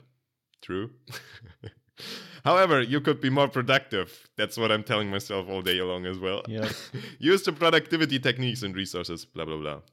True? however you could be more productive that's what i'm telling myself all day long as well yeah. use the productivity techniques and resources blah blah blah